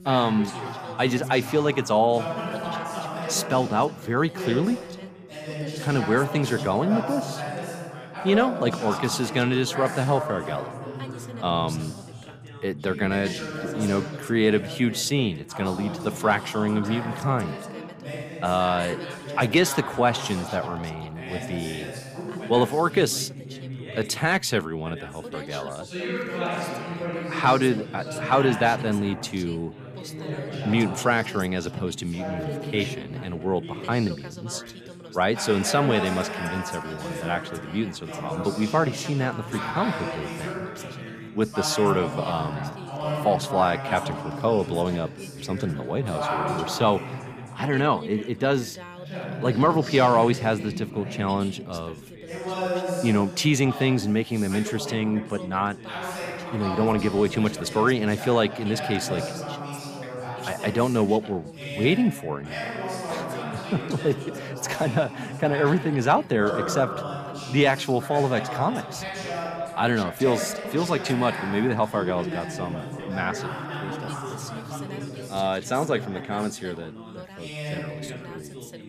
Um, I just, I feel like it's all spelled out very clearly kind of where things are going with this? You know, like Orcus is going to disrupt the Hellfire Gala. Um, it, they're going to, you know, create a huge scene. It's going to lead to the fracturing of mutant kind. Uh, I guess the questions that remain would be, well, if Orcus attacks everyone at the Hellfire Gala, how, do, uh, how does that then lead to mutant fracturing as opposed to mutant unification and a world behind the mutants? Right, so in some way they must convince everyone that actually the mutants are the problem. But we've already seen that in the Free Comic Book Day thing, with the sort of um, false flag Captain Krakoa blowing up something in the White House or whatever. So I don't know. It it does like Marvel PR always has this difficult challenge of you know teasing things and making them interesting, but not you know you don't want to give away too much of the story. And I feel like in this case, like I I don't know what we're waiting for anymore. like it's kinda kinda everything is out there except the actual Fall of X comics. I don't know. It feels feels like too much, but maybe the Hellfire Gal has got some massive twist up its sleeve. Uh, it sounds like from the comments here that that folks generally agree.